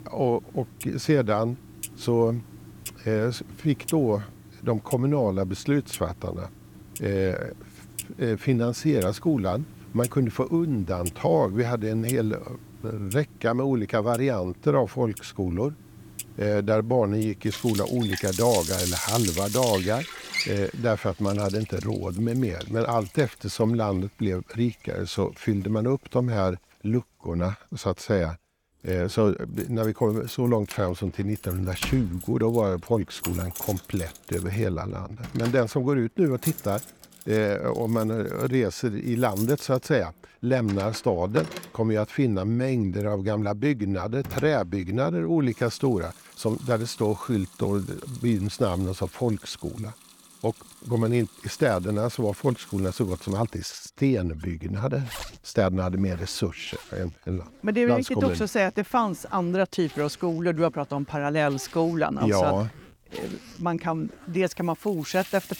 och, och sedan så eh, fick då de kommunala beslutsfattarna eh, f- eh, finansiera skolan. Man kunde få undantag. Vi hade en hel räcka med olika varianter av folkskolor där barnen gick i skola olika dagar eller halva dagar, därför att man hade inte råd med mer. Men allt eftersom landet blev rikare så fyllde man upp de här luckorna. så att säga så När vi kommer så långt fram som till 1920 då var folkskolan komplett över hela landet. Men den som går ut nu och tittar Eh, om man reser i landet, så att säga. lämnar staden kommer man att finna mängder av gamla byggnader, träbyggnader, olika stora som, där det står skylt och byns namn och så, folkskola. Och går man in, I städerna så var folkskolorna så gott som alltid stenbyggnader. Städerna hade mer resurser. Än, än Men Det är viktigt också att, säga att det säga fanns andra typer av skolor. Du har pratat om parallellskolan. Alltså. Ja. Man kan, dels kan man fortsätta efter